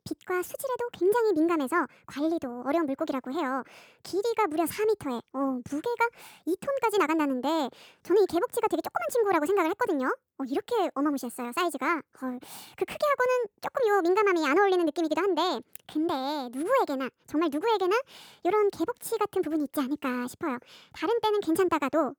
빛과 수질에도 굉장히 민감해서 관리도 어려운 물고기라고 해요. 길이가 무려 4미터에 어, 무게가 2톤까지 나간다는데 저는 이 개복치가 되게 조그만 친구라고 생각을 했거든요. 어 이렇게 어마무시했어요. 사이즈가 어, 그 크기하고는 조금 요 민감함이 안 어울리는 느낌이기도 한데 근데 누구에게나 정말 누구에게나 요런 개복치 같은 부분이 있지 않을까 싶어요. 다른 때는 괜찮다가도